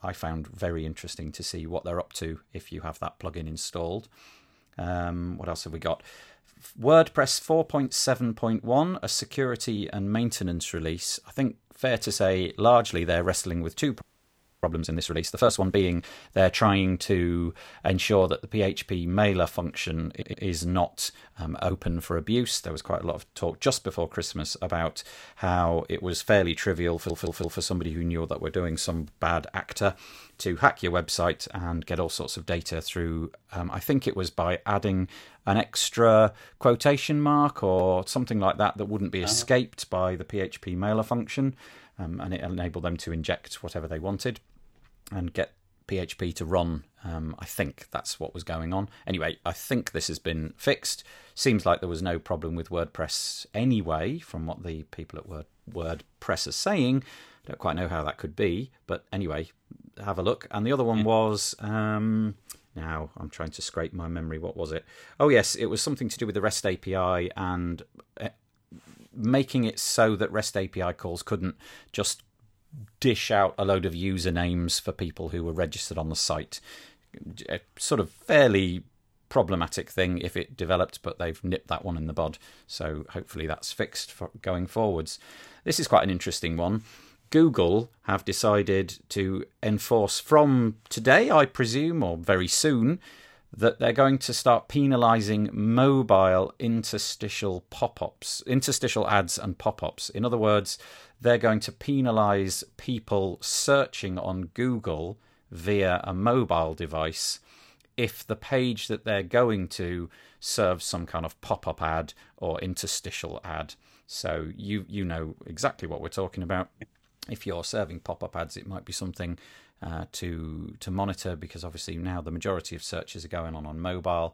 I found very interesting to see what they're up to. If you have that plugin installed, um, what else have we got? WordPress four point seven point one, a security and maintenance release. I think. Fair to say, largely they're wrestling with two problems in this release. The first one being they're trying to ensure that the PHP mailer function is not um, open for abuse. There was quite a lot of talk just before Christmas about how it was fairly trivial for somebody who knew that we're doing some bad actor to hack your website and get all sorts of data through. Um, I think it was by adding an extra quotation mark or something like that that wouldn't be escaped uh-huh. by the PHP mailer function. Um, and it enabled them to inject whatever they wanted, and get PHP to run. Um, I think that's what was going on. Anyway, I think this has been fixed. Seems like there was no problem with WordPress anyway, from what the people at Word WordPress are saying. I don't quite know how that could be, but anyway, have a look. And the other one was um, now I'm trying to scrape my memory. What was it? Oh yes, it was something to do with the REST API and. Making it so that REST API calls couldn't just dish out a load of usernames for people who were registered on the site. A sort of fairly problematic thing if it developed, but they've nipped that one in the bud. So hopefully that's fixed for going forwards. This is quite an interesting one. Google have decided to enforce from today, I presume, or very soon that they're going to start penalizing mobile interstitial pop-ups, interstitial ads and pop-ups. In other words, they're going to penalize people searching on Google via a mobile device if the page that they're going to serves some kind of pop-up ad or interstitial ad. So you you know exactly what we're talking about. If you're serving pop-up ads, it might be something uh, to To monitor because obviously now the majority of searches are going on on mobile,